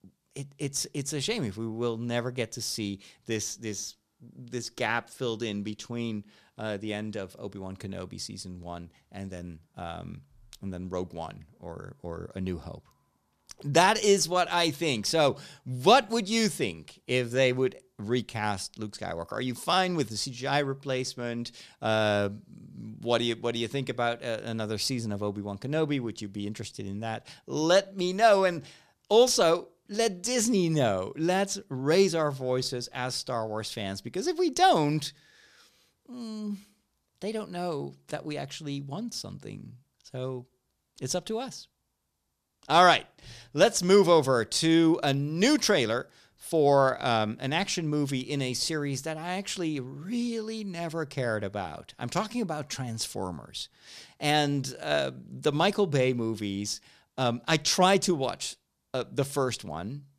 it, it's it's a shame if we will never get to see this this, this gap filled in between uh, the end of Obi Wan Kenobi season one and then um, and then Rogue One or or A New Hope. That is what I think. So, what would you think if they would recast Luke Skywalker? Are you fine with the CGI replacement? Uh, what do you what do you think about uh, another season of Obi Wan Kenobi? Would you be interested in that? Let me know. And also let disney know let's raise our voices as star wars fans because if we don't mm, they don't know that we actually want something so it's up to us all right let's move over to a new trailer for um, an action movie in a series that i actually really never cared about i'm talking about transformers and uh, the michael bay movies um, i try to watch uh, the first one